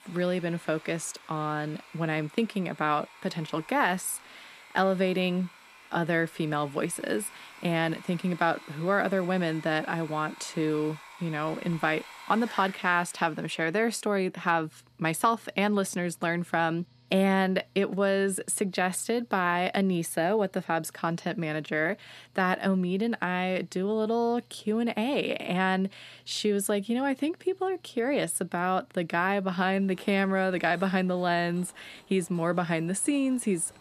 really been focused on when I'm thinking about potential guests, elevating other female voices and thinking about who are other women that I want to, you know, invite. On the podcast, have them share their story, have myself and listeners learn from. And it was suggested by Anissa, what the Fab's content manager, that Omid and I do a little Q and A. And she was like, you know, I think people are curious about the guy behind the camera, the guy behind the lens. He's more behind the scenes. He's